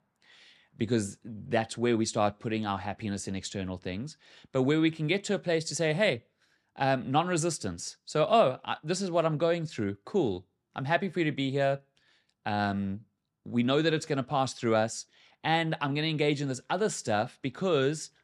because that's where we start putting our happiness in external things, but where we can get to a place to say, hey, um non resistance so oh I, this is what i'm going through cool i'm happy for you to be here um we know that it's going to pass through us and i'm going to engage in this other stuff because